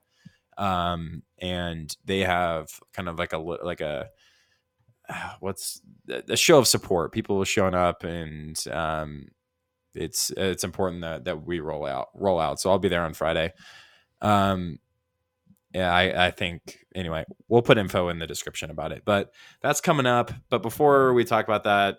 Um, and they have kind of like a, like a What's a show of support? People are showing up, and um, it's it's important that, that we roll out roll out. So I'll be there on Friday. Um, yeah, I I think anyway, we'll put info in the description about it, but that's coming up. But before we talk about that,